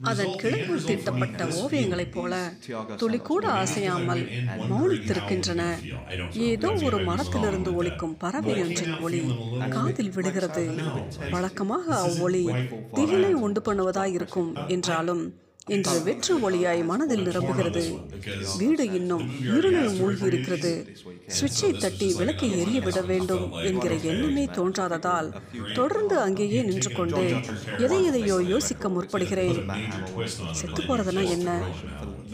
அதன் கிளைகள் தீட்டப்பட்ட ஓவியங்களைப் போல துளிக்கூட ஆசையாமல் மௌனித்திருக்கின்றன ஏதோ ஒரு மரத்திலிருந்து ஒளிக்கும் பறவையொன்றின் ஒளி காதில் விடுகிறது வழக்கமாக அவ்வொளி திகிலை உண்டு பண்ணுவதாயிருக்கும் என்றாலும் இன்று வெற்று ஒளியாய் மனதில் நிரம்புகிறது வீடு இன்னும் இருளில் மூழ்கியிருக்கிறது சுவிட்சை தட்டி விளக்கு எரிய விட வேண்டும் என்கிற எண்ணமே தோன்றாததால் தொடர்ந்து அங்கேயே நின்று கொண்டு எதை எதையோ யோசிக்க முற்படுகிறேன் செத்து போகிறதுனா என்ன